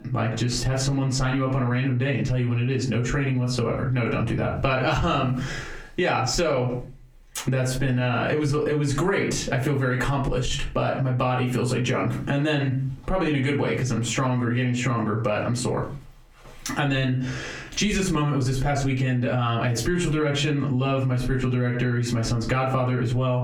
Like just have someone sign you up on a random day and tell you when it is. No training whatsoever. No, don't do that. But, um, yeah, so that's been uh, it was it was great. I feel very accomplished, but my body feels like junk, and then probably in a good way because I'm stronger, getting stronger. But I'm sore. And then Jesus moment was this past weekend. Um, I had spiritual direction. Love my spiritual director. He's my son's godfather as well,